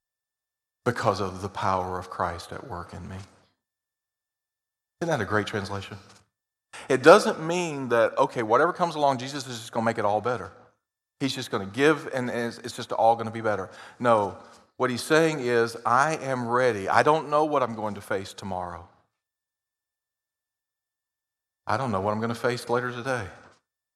because of the power of Christ at work in me. Isn't that a great translation? It doesn't mean that, okay, whatever comes along, Jesus is just gonna make it all better. He's just gonna give, and it's just all gonna be better. No, what he's saying is, I am ready. I don't know what I'm going to face tomorrow. I don't know what I'm gonna face later today,